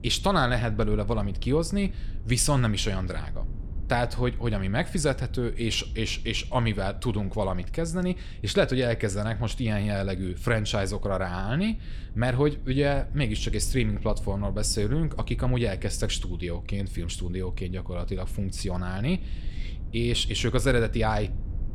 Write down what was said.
és talán lehet belőle valamit kihozni, viszont nem is olyan drága. Tehát, hogy, hogy ami megfizethető, és, és, és, amivel tudunk valamit kezdeni, és lehet, hogy elkezdenek most ilyen jellegű franchise-okra ráállni, mert hogy ugye mégiscsak egy streaming platformról beszélünk, akik amúgy elkezdtek stúdióként, filmstúdióként gyakorlatilag funkcionálni, és, és ők az eredeti